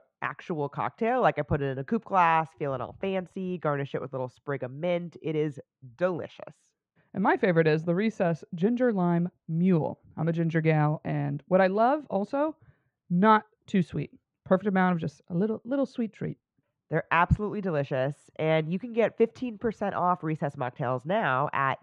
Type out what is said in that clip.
actual cocktail, like I put it in a coupe glass, feel it all fancy, garnish it with a little sprig of mint. It is delicious. And my favorite is the recess ginger lime mule. I'm a ginger gal and what I love also not too sweet. Perfect amount of just a little little sweet treat they're absolutely delicious and you can get 15% off recess mocktails now at